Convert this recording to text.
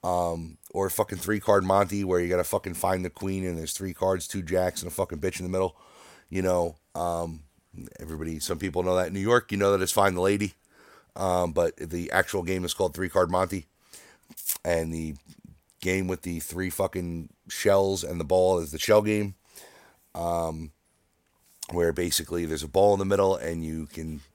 um, or fucking three card Monty where you gotta fucking find the queen and there's three cards, two jacks and a fucking bitch in the middle. You know, um, everybody, some people know that. In New York, you know that it's find the lady. Um, but the actual game is called three card monty and the game with the three fucking shells and the ball is the shell game Um, where basically there's a ball in the middle and you can